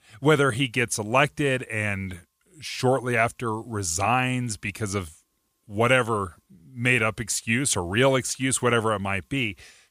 Whether he gets elected and shortly after resigns because of whatever made up excuse or real excuse, whatever it might be,